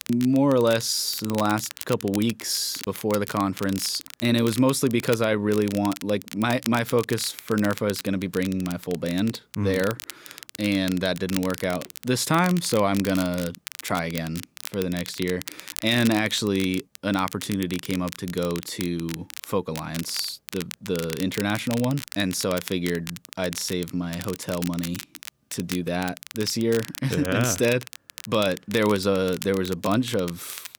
more or less in the last couple weeks before the conference. And it was mostly because I really want, like, my, my focus for Nerfa is going to be bringing my full band mm-hmm. there. And that didn't work out this time. So I'm going to try again for the next year. And actually, an opportunity came up to go to Folk Alliance, the, the international one. And so I figured I'd save my hotel money. To do that this year instead, but there was a there was a bunch of